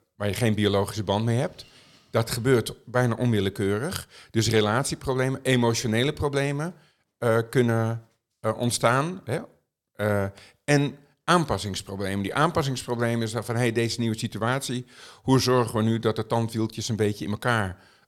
waar je geen biologische band mee hebt. Dat gebeurt bijna onwillekeurig. Dus relatieproblemen, emotionele problemen uh, kunnen uh, ontstaan. Hè? Uh, en aanpassingsproblemen. Die aanpassingsproblemen zijn van hey, deze nieuwe situatie. Hoe zorgen we nu dat de tandwieltjes een beetje in elkaar